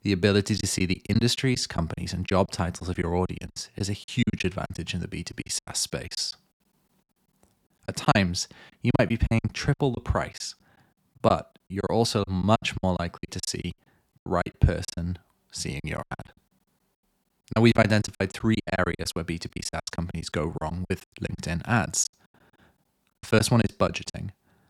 The ability to see the industries, companies, and job titles of your audience is a huge advantage in the B2B SaaS space. At times, you might be paying triple the price, but you're also much more likely to see the right person seeing your ad. Now, we've identified three areas where B2B SaaS companies go wrong with LinkedIn ads. The first one is budgeting.